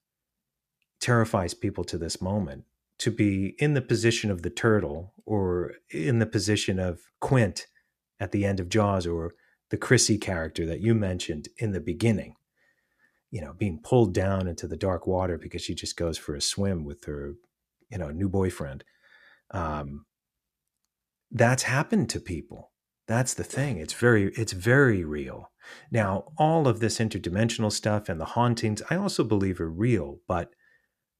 terrifies people to this moment to be in the position of the turtle or in the position of Quint at the end of Jaws or the Chrissy character that you mentioned in the beginning, you know, being pulled down into the dark water because she just goes for a swim with her, you know, new boyfriend. Um, that's happened to people that's the thing it's very it's very real now all of this interdimensional stuff and the hauntings i also believe are real but